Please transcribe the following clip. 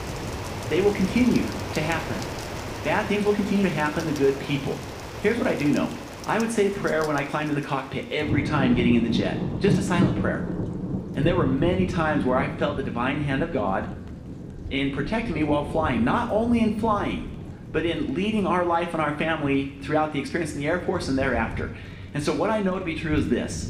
They will continue to happen. Bad things will continue to happen to good people. Here's what I do know I would say a prayer when I climbed in the cockpit every time getting in the jet, just a silent prayer. And there were many times where I felt the divine hand of God in protecting me while flying, not only in flying, but in leading our life and our family throughout the experience in the Air Force and thereafter. And so, what I know to be true is this.